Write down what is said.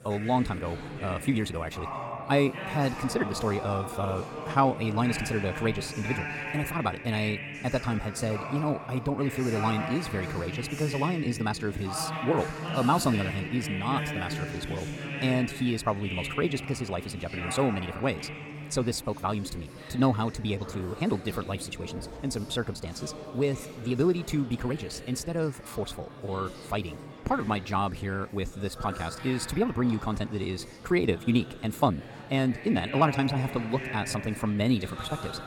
a long time ago, a few years ago actually, I had considered the story of. Uh, how a lion is considered a courageous individual. And I thought about it. And I, at that time, had said, you know, I don't really feel that a lion is very courageous because a lion is the master of his world. A mouse, on the other hand, is not the master of his world. And he is probably the most courageous because his life is in jeopardy in so many different ways. So this spoke volumes to me. To know how to be able to handle different life situations and some circumstances with the ability to be courageous instead of forceful or fighting. Part of my job here with this podcast is to be able to bring you content that is creative, unique, and fun. And in that, a lot of times I have to look at something from many different perspectives